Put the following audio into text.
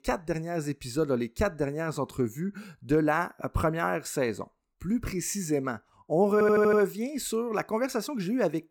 quatre dernières épisodes, les quatre dernières entrevues de la première saison. Plus précisément, on revient sur la conversation que j'ai eue avec.